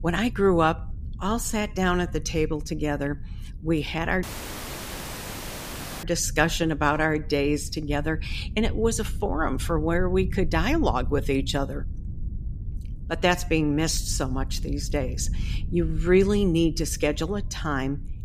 when i grew up all sat down at the table together we had our discussion about our days together and it was a forum for where we could dialogue with each other but that's being missed so much these days you really need to schedule a time